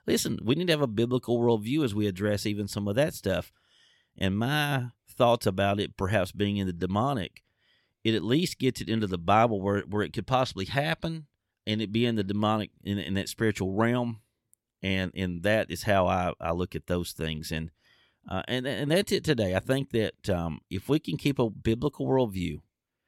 Listen, we need to have a biblical worldview as we address even some of that stuff. And my thoughts about it, perhaps being in the demonic. It at least gets it into the Bible where where it could possibly happen, and it be in the demonic in, in that spiritual realm, and and that is how I, I look at those things, and uh and and that's it today. I think that um, if we can keep a biblical worldview,